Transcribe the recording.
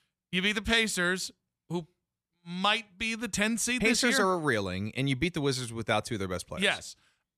you beat the Pacers, who might be the ten seed. Pacers this year. are a reeling, and you beat the Wizards without two of their best players. Yes,